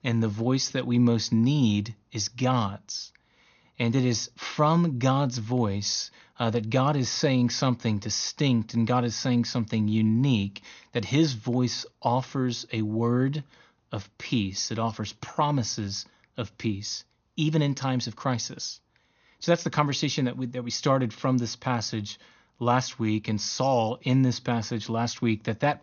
and the voice that we most need is god's and it is from god's voice uh, that god is saying something distinct and god is saying something unique that his voice offers a word of peace it offers promises of peace even in times of crisis so that's the conversation that we, that we started from this passage last week and saw in this passage last week that that